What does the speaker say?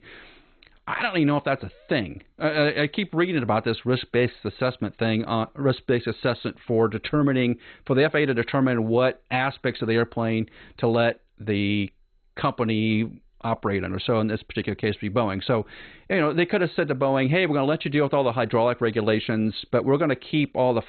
I don't even know if that's a thing. I, I, I keep reading about this risk-based assessment thing, uh, risk-based assessment for determining for the FAA to determine what aspects of the airplane to let the company operate under so in this particular case would be boeing so you know they could have said to boeing hey we're going to let you deal with all the hydraulic regulations but we're going to keep all the